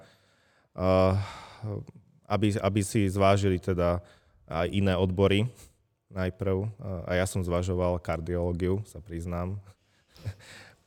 A, aby, aby, si zvážili teda aj iné odbory najprv. A ja som zvažoval kardiológiu, sa priznám.